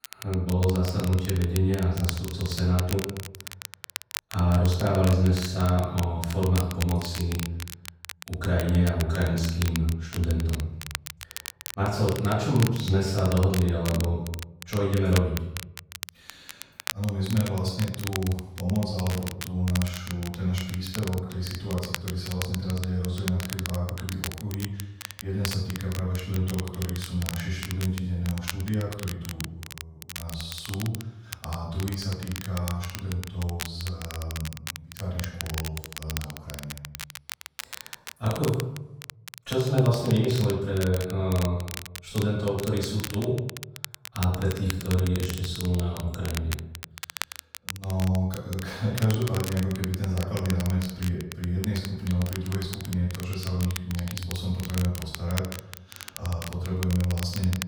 bolo zasadnutie vedenia a zastupcov Senátu a rozprávali sme sa o formách pomoci Ukrajine a ukrajinským študentom. Marcel, na čom sme sa dohodli, alebo čo ideme robiť? Áno, my sme vlastne tú pomoc, alebo tú našu, ten náš príspevok k tej situácii, ktorý sa vlastne teraz deje rozdeliť na také dva ako keby okruhy. Jeden sa týka práve študentov, ktorí sú naši študenti denného štúdia, ktorí tu u nás sú. A druhý sa týka študentov z vytvárnych škôl na Ukrajine. Ako, čo sme vlastne vymysleli pre študentov, ktorí sú tu a pre tých, ktorí ešte sú na Ukrajine? No, každopádne, ako keby ten základný rámec pri, pri jednej skupine alebo pri druhej skupine je to, že sa o nich nejakým spôsobom potrebujeme postarať a potrebujeme vlastne